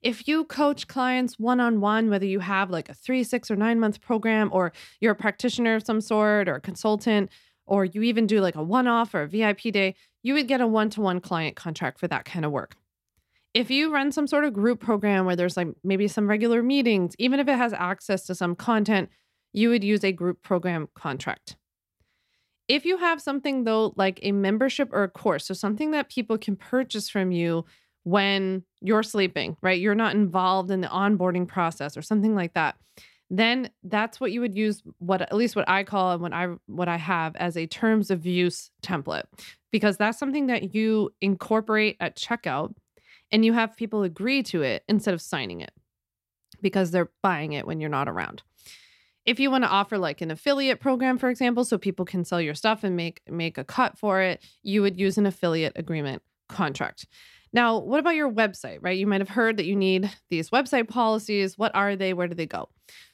if you coach clients one on one, whether you have like a three, six, or nine month program, or you're a practitioner of some sort or a consultant, or you even do like a one off or a VIP day, you would get a one to one client contract for that kind of work. If you run some sort of group program where there's like maybe some regular meetings, even if it has access to some content, you would use a group program contract if you have something though like a membership or a course so something that people can purchase from you when you're sleeping right you're not involved in the onboarding process or something like that then that's what you would use what at least what i call and what i what i have as a terms of use template because that's something that you incorporate at checkout and you have people agree to it instead of signing it because they're buying it when you're not around if you want to offer like an affiliate program for example so people can sell your stuff and make, make a cut for it you would use an affiliate agreement contract now what about your website right you might have heard that you need these website policies what are they where do they go